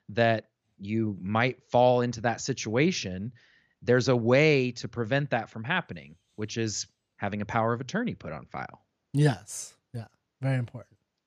that you might fall into that situation, there's a way to prevent that from happening, which is having a power of attorney put on file. Yes. Yeah. Very important.